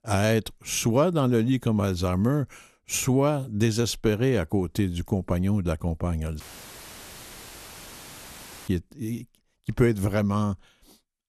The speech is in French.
à être soit dans le lit comme Alzheimer, soit désespérés à côté du compagnon ou de la compagne Alzheimer. qui, est, qui peut être vraiment